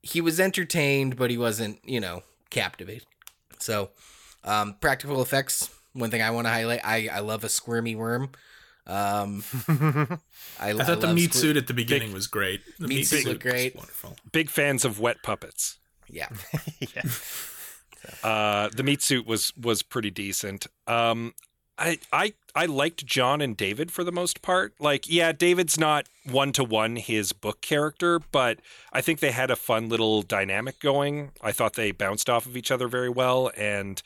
he was entertained, but he wasn't, you know, captivated. So, um, practical effects. One thing I want to highlight: I, I love a squirmy worm. Um, I, I thought I love the meat squir- suit at the beginning big, was great. The meat meat suit, big, suit looked great. Was wonderful. Big fans of wet puppets. Yeah. yeah. Uh, the meat suit was was pretty decent. Um I I I liked John and David for the most part. Like, yeah, David's not one-to-one his book character, but I think they had a fun little dynamic going. I thought they bounced off of each other very well, and